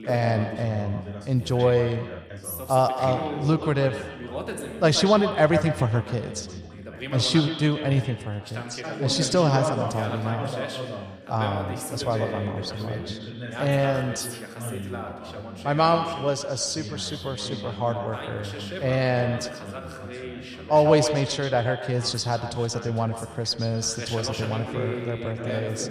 and and enjoy a, a lucrative like she wanted everything for her kids. And she would do anything for her kids. And she still has that mentality now. Um that's why I love my mom so much. And my mom was a super, super, super hard worker and always made sure that her kids just had the toys that they wanted for Christmas, the toys that they wanted for their birthdays.